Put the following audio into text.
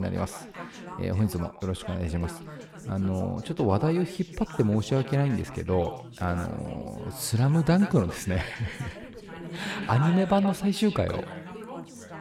なります。えー、本日もよろしくお願いします。あのー、ちょっと話題を引っ張って申し訳ないんですけど、あのー、スラムダンクのですね、アニメ版の最終回を